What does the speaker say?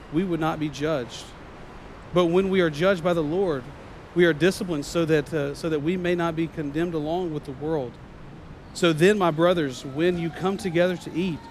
we would not be judged. But when we are judged by the Lord, we are disciplined so that, uh, so that we may not be condemned along with the world. So then, my brothers, when you come together to eat,